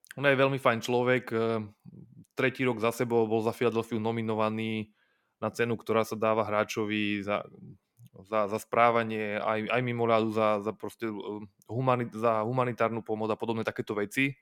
on je veľmi fajn človek. Tretí rok za sebou bol za Philadelphia nominovaný na cenu, ktorá sa dáva hráčovi za, za, za správanie aj, aj mimo rádu za, za, um, humani, za humanitárnu pomoc a podobné takéto veci.